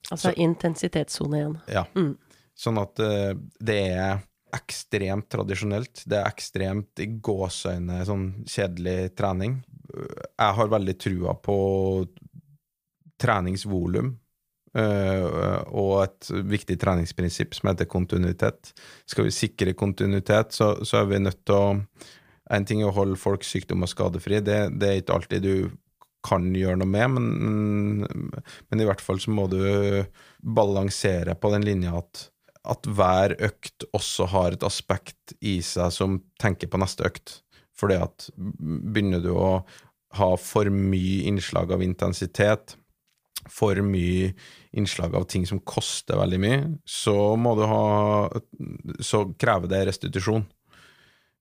altså intensitetssone igjen. Ja. Mm. Sånn at uh, det er ekstremt tradisjonelt. Det er ekstremt gåsøgne, sånn kjedelig trening Jeg har veldig trua på treningsvolum uh, og et viktig treningsprinsipp som heter kontinuitet. Skal vi sikre kontinuitet, så, så er vi nødt til å Én ting er å holde folks sykdom og skadefri, fri, det, det er ikke alltid du kan gjøre noe med, men, men i hvert fall så må du balansere på den linja at, at hver økt også har et aspekt i seg som tenker på neste økt. Fordi at begynner du å ha for mye innslag av intensitet, for mye innslag av ting som koster veldig mye, så, må du ha, så krever det restitusjon.